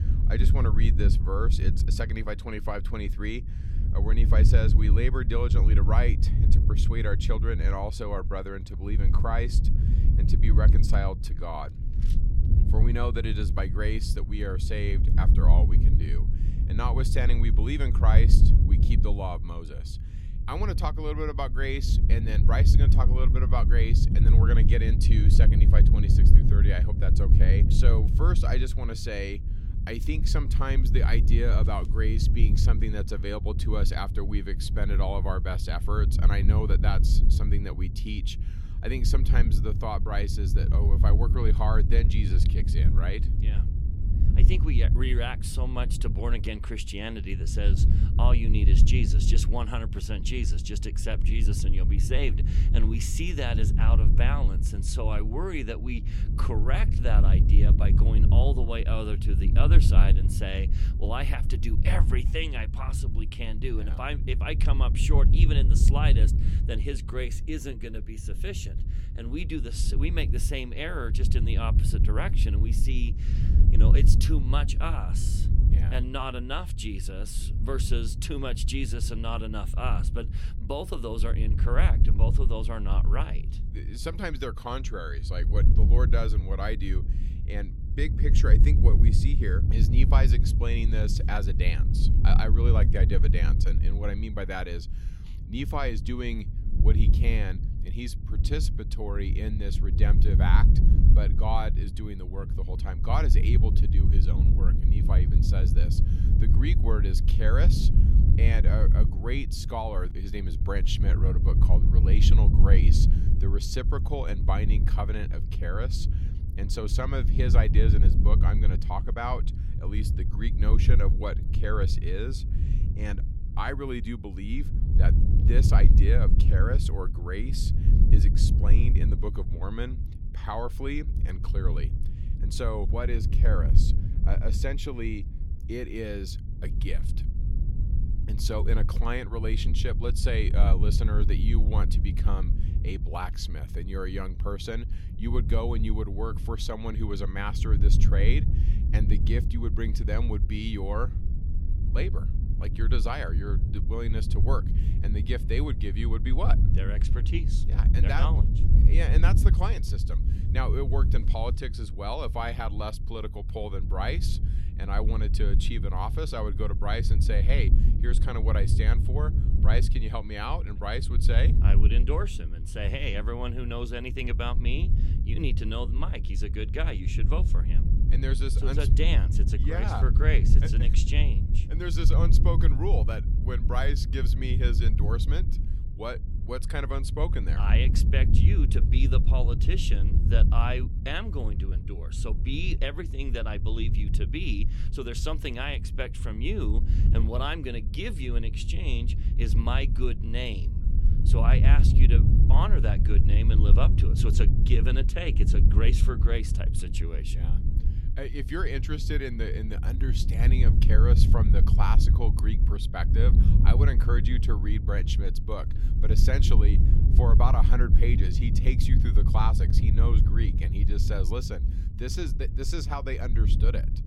I just want to read this verse. It's second Nephi twenty-five, twenty-three, where Nephi says, We labor diligently to write and to persuade our children and also our brethren to believe in Christ and to be reconciled to God. For we know that it is by grace that we are saved after all we can do. And notwithstanding we believe in Christ, we keep the law of Moses. I want to talk a little bit about grace, and then Bryce is gonna talk a little bit about grace, and then we're gonna get into second Nephi twenty six through thirty. I hope that's okay. So first I just wanna say I think sometimes the idea about grace being something that's available to us after we've expended all of our best efforts, and I know that that's something that we teach. I think sometimes the thought, Bryce, is that, oh, if I work really hard, then Jesus kicks in, right? Yeah i think we react so much to born-again christianity that says all you need is jesus just 100% jesus just accept jesus and you'll be saved and we see that as out of balance and so i worry that we correct that idea by going all the way other to the other side and say well i have to do everything i possibly can do and yeah. if i if i come up short even in the slightest then his grace isn't going to be sufficient and we do this we make the same error just in the opposite direction and we see You know, it's too much us and not enough Jesus versus too much Jesus and not enough us. But both of those are incorrect and both of those are not right. Sometimes they're contraries, like what the Lord does and what I do. And big picture, I think what we see here is Nephi's explaining this as a dance. I really like the idea of a dance. And what I mean by that is Nephi is doing what he can and he's participatory in this redemptive act. But God is doing the work the whole time. God is able to do his own work. And Nephi even says this. The Greek word is charis. And a, a great scholar, his name is Brent Schmidt, wrote a book called Relational Grace, the Reciprocal and Binding Covenant of Charis. And so some of his ideas in his book, I'm going to talk about, at least the Greek notion of what charis is. And I really do believe that this idea of charis or grace. Is explained in the Book of Mormon powerfully and clearly, and so what is caris? Uh, essentially, it is a gift, and so in a client relationship, let's say a listener that you want to become a blacksmith and you're a young person, you would go and you would work for someone who was a master at this trade, and the gift you would bring to them would be your labor like your desire, your willingness to work, and the gift they would give you would be what? Their expertise. Yeah, and their that, knowledge. Yeah, and that's the client system. Now, it worked in politics as well. If I had less political pull than Bryce and I wanted to achieve an office, I would go to Bryce and say, "Hey, here's kind of what I stand for. Bryce, can you help me out?" And Bryce would say, "I would endorse him and say, "Hey, everyone who knows anything about me, you need to know Mike. He's a good guy. You should vote for him." And there's this. So it's unsp- a dance. It's a grace yeah. for grace. It's an exchange. And there's this unspoken rule that when Bryce gives me his endorsement, what what's kind of unspoken there? I expect you to be the politician that I am going to endorse. So be everything that I believe you to be. So there's something I expect from you. And what I'm going to give you in exchange is my good name. So I ask you to honor that good name and live up to it. So it's a give and a take, it's a grace for grace type situation. Yeah. If you're interested in the in the understanding of Keris from the classical Greek perspective, I would encourage you to read Brent Schmidt's book. But essentially, for about hundred pages, he takes you through the classics. He knows Greek and he just says listen this is the, this is how they understood it